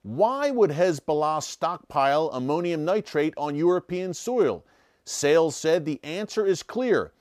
Why would Hezbollah stockpile ammonium nitrate on European soil? Sales said the answer is clear.